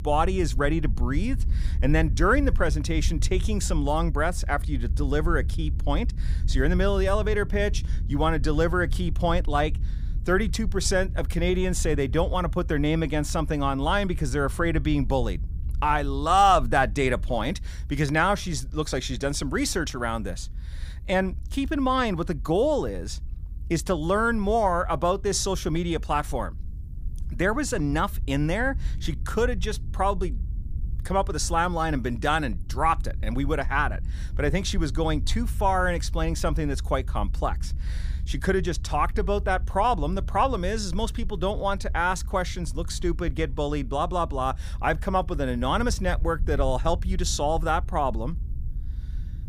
body is ready to breathe. And then during the presentation, taking some long breaths after you deliver a key point. So you're in the middle of the elevator pitch, you wanna deliver a key point like 32% of Canadians say they don't wanna put their name against something online because they're afraid of being bullied. I love that data point because now she looks like she's done some research around this. And keep in mind what the goal is, is to learn more about this social media platform. There was enough in there. She could have just probably come up with a slam line and been done and dropped it, and we would have had it. But I think she was going too far in explaining something that's quite complex. She could have just talked about that problem. The problem is, is most people don't want to ask questions, look stupid, get bullied, blah, blah, blah. I've come up with an anonymous network that'll help you to solve that problem.